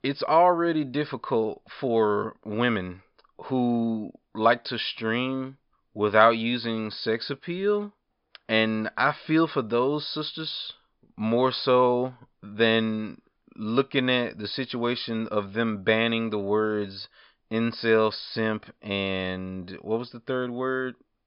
It's already difficult for women who like to stream without using sex appeal. And I feel for those sisters more so than looking at the situation of them banning the words incel, simp, and what was the third word?